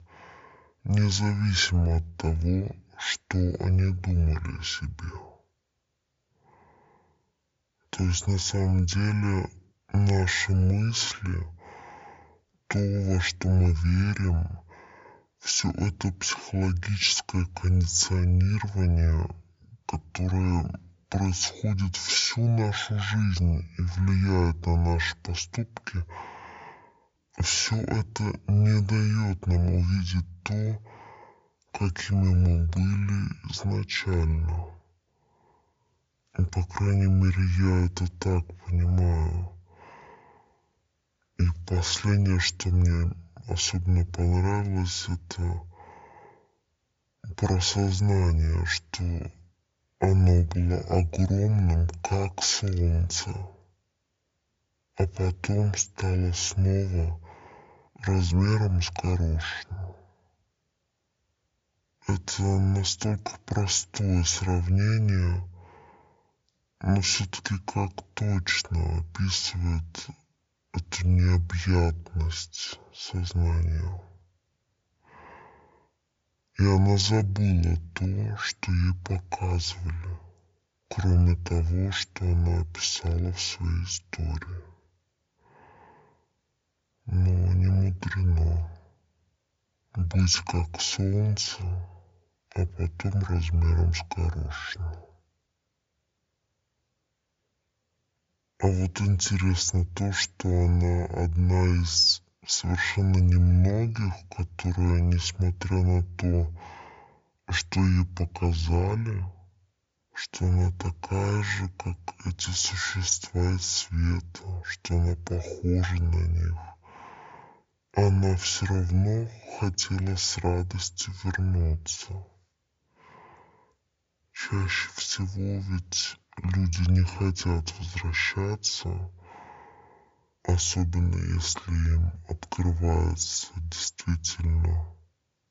независимо от того, что они думали о себе. То есть на самом деле наши мысли, то, во что мы верим, все это психологическое кондиционирование, которое происходит всю нашу жизнь и влияет на наши поступки, все это не дает нам увидеть то, какими мы были изначально. По крайней мере, я это так понимаю. И последнее, что мне особенно понравилось, это про сознание, что оно было огромным, как солнце, а потом стало снова размером с горошину. Это настолько простое сравнение, но все таки как точно описывает эту необъятность сознания. И она забыла то, что ей показывали, кроме того, что она описала в своей истории. Но не мудрено. Быть как солнце, а потом размером с горошину. А вот интересно то, что она одна из совершенно немногих, которая, несмотря на то, что ей показали, что она такая же, как эти существа из света, что она похожа на них, она все равно хотела с радостью вернуться. Чаще всего ведь люди не хотят возвращаться, особенно если им открывается действительно